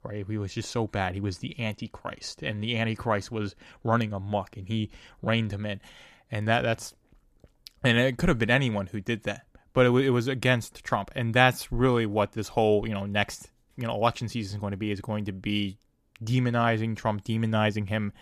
Right? He was just so bad. He was the Antichrist, and the Antichrist was running amok, and he reined him in. And that that's, and it could have been anyone who did that, but it, w- it was against Trump, and that's really what this whole you know next you know election season is going to be is going to be demonizing Trump demonizing him